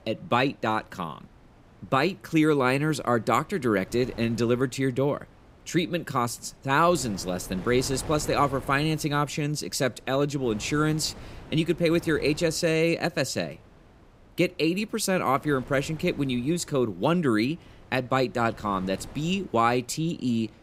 at bite.com. Bite clear liners are doctor directed and delivered to your door. Treatment costs thousands less than braces, plus, they offer financing options, accept eligible insurance, and you could pay with your HSA, FSA. Get 80% off your impression kit when you use code WONDERY at That's BYTE.com. That's B Y T